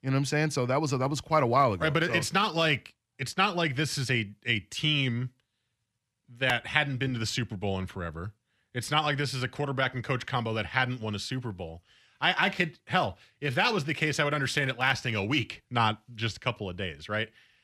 know what I'm saying? So that was a, that was quite a while ago. Right, but so. it's not like it's not like this is a a team that hadn't been to the Super Bowl in forever. It's not like this is a quarterback and coach combo that hadn't won a Super Bowl. I, I could hell, if that was the case, I would understand it lasting a week, not just a couple of days, right?